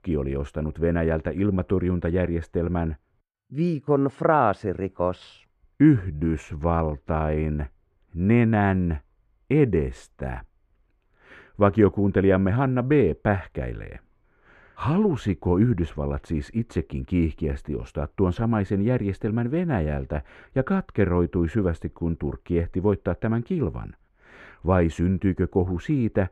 oli ostanut Venäjältä ilmatorjuntajärjestelmän viikon fraasirikos Yhdysvaltain nenän edestä. Vakiokuuntelijamme Hanna B. pähkäilee. Halusiko Yhdysvallat siis itsekin kiihkeästi ostaa tuon samaisen järjestelmän Venäjältä ja katkeroitui syvästi, kun Turkki ehti voittaa tämän kilvan? Vai syntyykö kohu siitä,